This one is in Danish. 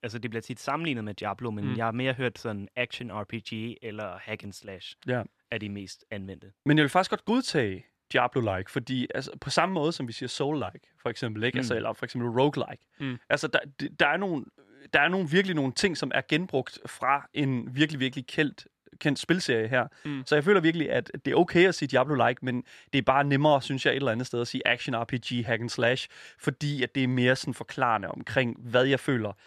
Altså det bliver tit sammenlignet med Diablo, men mm. jeg har mere hørt sådan action-RPG eller hack-and-slash er yeah. de mest anvendte. Men jeg vil faktisk godt udtage Diablo-like, fordi altså, på samme måde som vi siger soul-like for eksempel, ikke? Mm. Altså, eller for eksempel like mm. altså, der, der er nogle der er nogle virkelig nogle ting som er genbrugt fra en virkelig virkelig kendt kendt spilserie her. Mm. Så jeg føler virkelig at det er okay at sige Diablo-like, men det er bare nemmere, synes jeg, et eller andet sted at sige action RPG hack and slash, fordi at det er mere sådan forklarende omkring hvad jeg føler